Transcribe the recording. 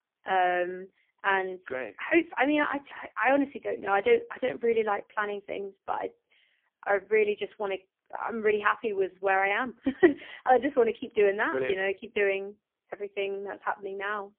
um, and Great. hope I mean I I honestly don't know I don't I don't really like planning things but I, I really just want to i'm really happy with where i am and i just want to keep doing that Brilliant. you know keep doing everything that's happening now